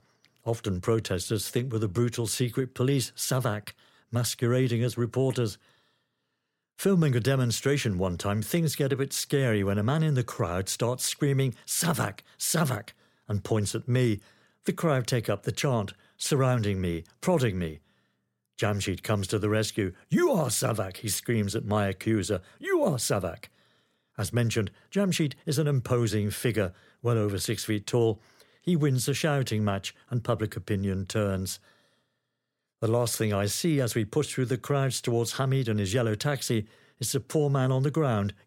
often protesters think we're the brutal secret police savak masquerading as reporters filming a demonstration one time things get a bit scary when a man in the crowd starts screaming savak savak and points at me the crowd take up the chant surrounding me prodding me jamshid comes to the rescue you are savak he screams at my accuser you are savak as mentioned jamshid is an imposing figure well over six feet tall he wins the shouting match and public opinion turns. The last thing I see as we push through the crowds towards Hamid and his yellow taxi is the poor man on the ground